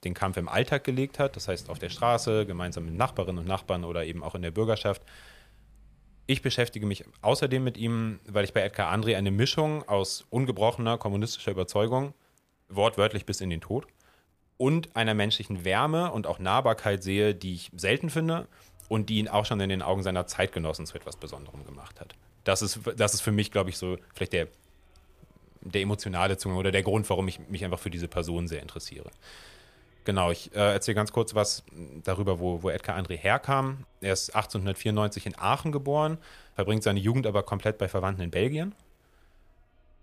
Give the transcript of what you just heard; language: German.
den Kampf im Alltag gelegt hat, das heißt auf der Straße, gemeinsam mit Nachbarinnen und Nachbarn oder eben auch in der Bürgerschaft. Ich beschäftige mich außerdem mit ihm, weil ich bei Edgar André eine Mischung aus ungebrochener kommunistischer Überzeugung, wortwörtlich bis in den Tod, und einer menschlichen Wärme und auch Nahbarkeit sehe, die ich selten finde und die ihn auch schon in den Augen seiner Zeitgenossen zu etwas Besonderem gemacht hat. Das ist ist für mich, glaube ich, so vielleicht der der emotionale Zugang oder der Grund, warum ich mich einfach für diese Person sehr interessiere. Genau, ich erzähle ganz kurz was darüber, wo wo Edgar André herkam. Er ist 1894 in Aachen geboren, verbringt seine Jugend aber komplett bei Verwandten in Belgien